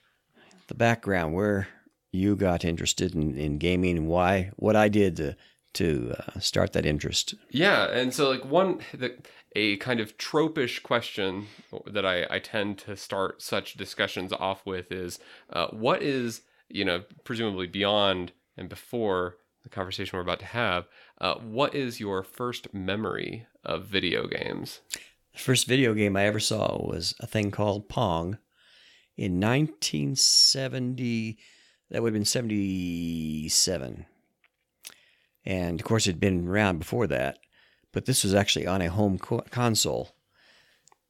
the background, where you got interested in, in gaming, and why. What I did. to to uh, start that interest. Yeah. And so, like, one, the, a kind of tropish question that I, I tend to start such discussions off with is uh, what is, you know, presumably beyond and before the conversation we're about to have, uh, what is your first memory of video games? The first video game I ever saw was a thing called Pong in 1970. That would have been 77 and of course it had been around before that but this was actually on a home co- console